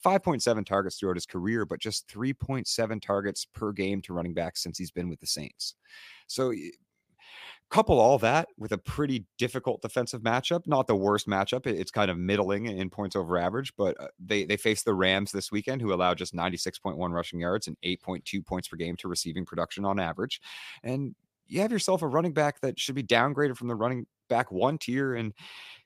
five point seven targets throughout his career, but just three point seven targets per game to running backs since he's been with the Saints. So. Couple all that with a pretty difficult defensive matchup—not the worst matchup. It's kind of middling in points over average, but they they face the Rams this weekend, who allow just ninety six point one rushing yards and eight point two points per game to receiving production on average. And you have yourself a running back that should be downgraded from the running back one tier, and